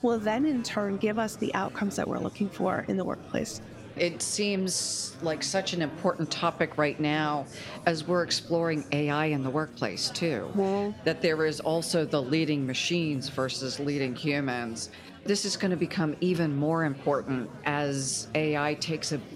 will then in turn give us the outcomes that we're looking for in the workplace. It seems like such an important topic right now as we're exploring AI in the workplace, too. Yeah. That there is also the leading machines versus leading humans. This is going to become even more important as AI takes a